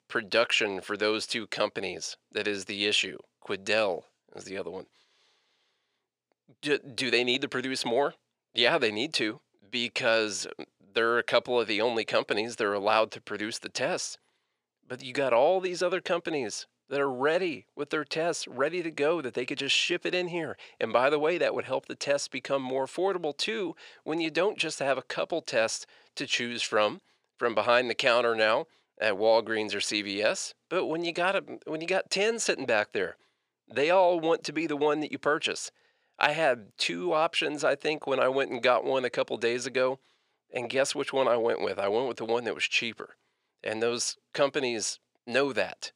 production for those two companies that is the issue. Quidel is the other one. Do they need to produce more? Yeah, they need to because they're a couple of the only companies that are allowed to produce the tests. But you got all these other companies that are ready with their tests, ready to go, that they could just ship it in here. And by the way, that would help the tests become more affordable too when you don't just have a couple tests to choose from, from behind the counter now at Walgreens or CVS, but when you got, a, when you got 10 sitting back there, they all want to be the one that you purchase. I had two options I think when I went and got one a couple days ago and guess which one I went with? I went with the one that was cheaper. And those companies know that.